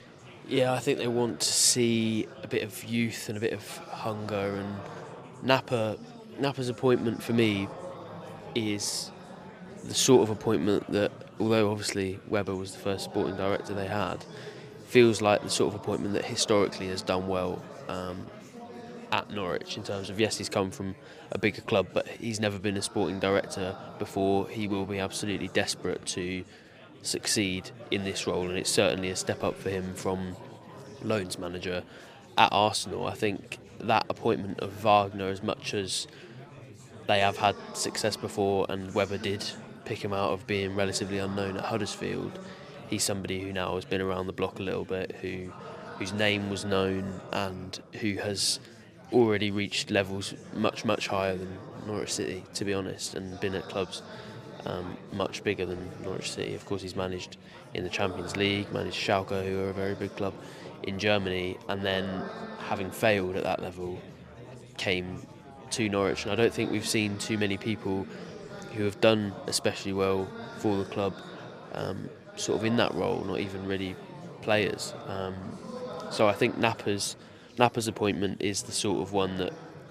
Yeah, I think they want to see a bit of youth and a bit of hunger and Napa. Napa's appointment for me is the sort of appointment that, although obviously Weber was the first sporting director they had, feels like the sort of appointment that historically has done well um, at Norwich. In terms of yes, he's come from a bigger club, but he's never been a sporting director before. He will be absolutely desperate to succeed in this role, and it's certainly a step up for him from loans manager at Arsenal. I think that appointment of Wagner, as much as they have had success before, and Weber did pick him out of being relatively unknown at Huddersfield. He's somebody who now has been around the block a little bit, who whose name was known and who has already reached levels much, much higher than Norwich City, to be honest, and been at clubs um, much bigger than Norwich City. Of course, he's managed in the Champions League, managed Schalke, who are a very big club in Germany, and then having failed at that level, came. To Norwich, and I don't think we've seen too many people who have done especially well for the club, um, sort of in that role. Not even really players. Um, so I think Napper's Napper's appointment is the sort of one that